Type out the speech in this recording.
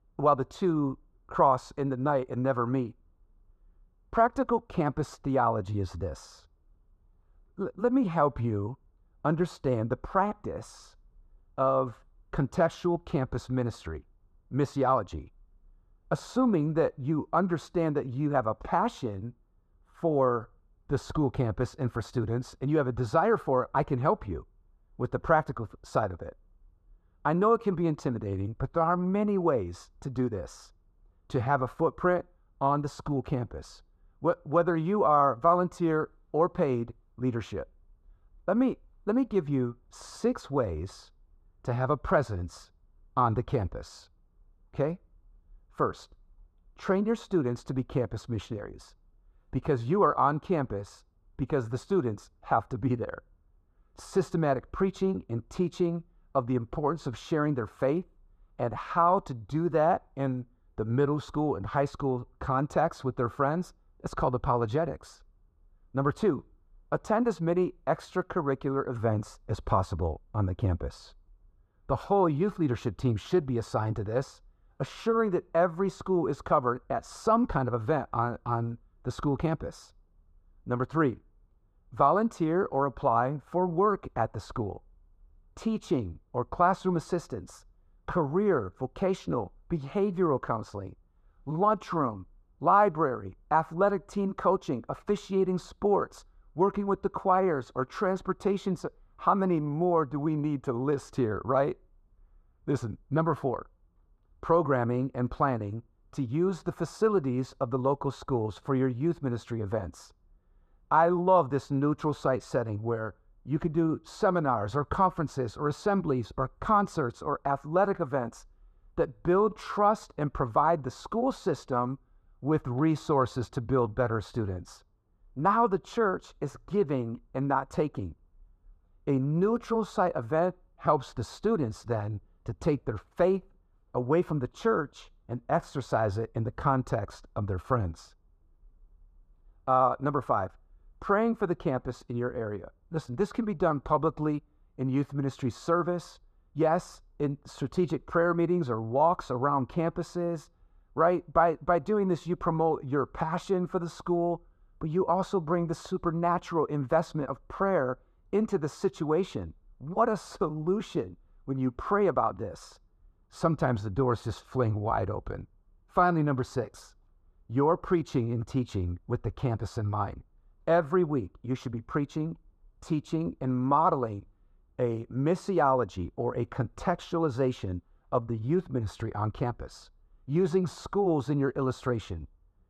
While the two cross in the night and never meet. Practical campus theology is this L- let me help you understand the practice of contextual campus ministry, missiology. Assuming that you understand that you have a passion for the school campus and for students, and you have a desire for it, I can help you with the practical side of it. I know it can be intimidating, but there are many ways to do this to have a footprint on the school campus, wh- whether you are volunteer or paid leadership. Let me, let me give you six ways to have a presence on the campus, okay? First, train your students to be campus missionaries because you are on campus because the students have to be there. Systematic preaching and teaching of the importance of sharing their faith and how to do that in the middle school and high school context with their friends is called apologetics. Number two, attend as many extracurricular events as possible on the campus. The whole youth leadership team should be assigned to this. Assuring that every school is covered at some kind of event on, on the school campus. Number three, volunteer or apply for work at the school, teaching or classroom assistance, career, vocational, behavioral counseling, lunchroom, library, athletic team coaching, officiating sports, working with the choirs or transportation. How many more do we need to list here, right? Listen, number four. Programming and planning to use the facilities of the local schools for your youth ministry events. I love this neutral site setting where you could do seminars or conferences or assemblies or concerts or athletic events that build trust and provide the school system with resources to build better students. Now the church is giving and not taking. A neutral site event helps the students then to take their faith. Away from the church and exercise it in the context of their friends. Uh, number five, praying for the campus in your area. Listen, this can be done publicly in youth ministry service, yes, in strategic prayer meetings or walks around campuses, right? By, by doing this, you promote your passion for the school, but you also bring the supernatural investment of prayer into the situation. What a solution when you pray about this. Sometimes the doors just fling wide open. Finally, number six, you're preaching and teaching with the campus in mind. Every week, you should be preaching, teaching, and modeling a missiology or a contextualization of the youth ministry on campus, using schools in your illustration,